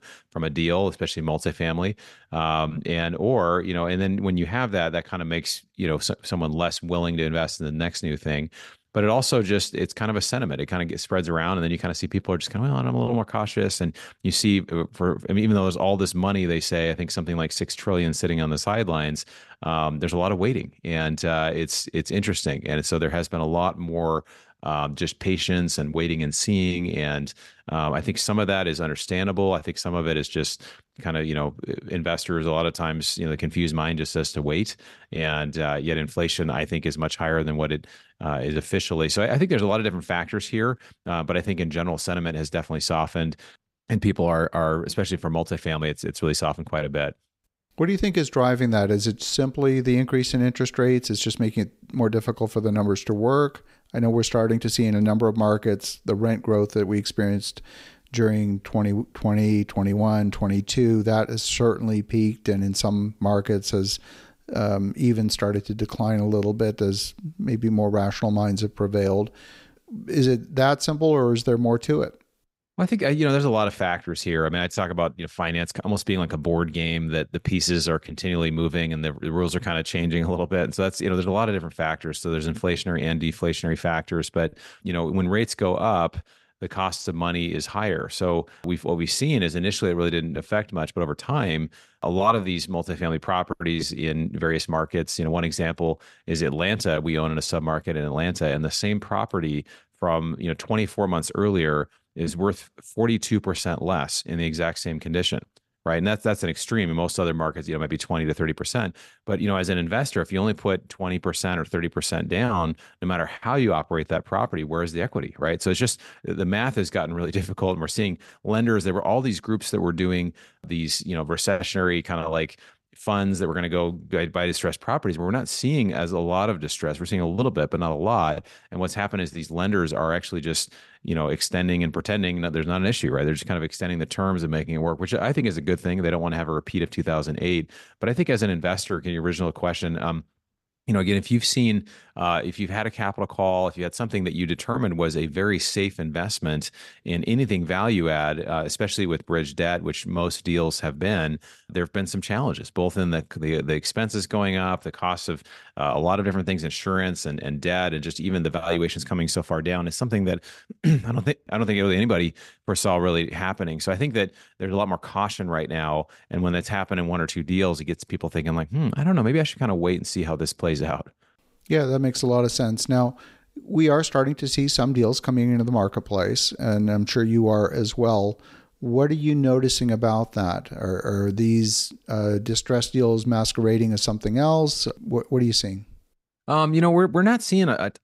from a deal especially multifamily um, and or you know and then when you have that that kind of makes you know so- someone less willing to invest in the next new thing but it also just it's kind of a sentiment it kind of spreads around and then you kind of see people are just kind of well i'm a little more cautious and you see for I mean, even though there's all this money they say i think something like six trillion sitting on the sidelines um, there's a lot of waiting and uh, it's it's interesting and so there has been a lot more um, just patience and waiting and seeing, and uh, I think some of that is understandable. I think some of it is just kind of you know investors a lot of times you know the confused mind just says to wait, and uh, yet inflation I think is much higher than what it uh, is officially. So I, I think there's a lot of different factors here, uh, but I think in general sentiment has definitely softened, and people are are especially for multifamily it's it's really softened quite a bit. What do you think is driving that? Is it simply the increase in interest rates? It's just making it more difficult for the numbers to work. I know we're starting to see in a number of markets, the rent growth that we experienced during 2020, 21, 22, that has certainly peaked. And in some markets has um, even started to decline a little bit as maybe more rational minds have prevailed. Is it that simple or is there more to it? Well, I think you know there's a lot of factors here. I mean, I talk about you know finance almost being like a board game that the pieces are continually moving, and the rules are kind of changing a little bit. And so that's you know, there's a lot of different factors. So there's inflationary and deflationary factors. But you know when rates go up, the cost of money is higher. So we've what we've seen is initially it really didn't affect much. But over time, a lot of these multifamily properties in various markets, you know one example is Atlanta we own in a submarket in Atlanta. And the same property from you know twenty four months earlier, is worth forty two percent less in the exact same condition, right? And that's that's an extreme. In most other markets, you know, it might be twenty to thirty percent. But you know, as an investor, if you only put twenty percent or thirty percent down, no matter how you operate that property, where is the equity, right? So it's just the math has gotten really difficult, and we're seeing lenders. There were all these groups that were doing these, you know, recessionary kind of like funds that we're going to go buy distressed properties but we're not seeing as a lot of distress we're seeing a little bit but not a lot. and what's happened is these lenders are actually just you know extending and pretending that there's not an issue right They're just kind of extending the terms and making it work, which I think is a good thing they don't want to have a repeat of 2008. but I think as an investor can your original question, um, you know, again, if you've seen, uh, if you've had a capital call, if you had something that you determined was a very safe investment in anything value add, uh, especially with bridge debt, which most deals have been, there have been some challenges both in the the, the expenses going up, the costs of uh, a lot of different things, insurance and, and debt, and just even the valuations coming so far down is something that I don't think I don't think really anybody foresaw really happening. So I think that there's a lot more caution right now. And when that's happened in one or two deals, it gets people thinking like, Hmm, I don't know, maybe I should kind of wait and see how this plays out yeah that makes a lot of sense now we are starting to see some deals coming into the marketplace and i'm sure you are as well what are you noticing about that are, are these uh, distressed deals masquerading as something else what, what are you seeing um, you know, we're, we're not seeing a,